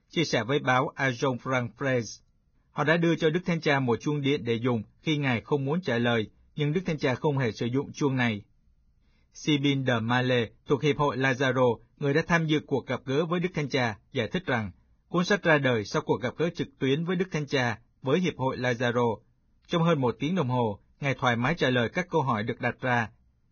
chia sẻ với báo Agence france Họ đã đưa cho Đức Thánh Cha một chuông điện để dùng khi ngài không muốn trả lời, nhưng Đức Thánh Cha không hề sử dụng chuông này. Sibin de Malle thuộc hiệp hội Lazaro, người đã tham dự cuộc gặp gỡ với Đức Thánh Cha, giải thích rằng Cuốn sách ra đời sau cuộc gặp gỡ trực tuyến với Đức Thanh Cha với Hiệp hội Lazaro. Trong hơn một tiếng đồng hồ, Ngài thoải mái trả lời các câu hỏi được đặt ra.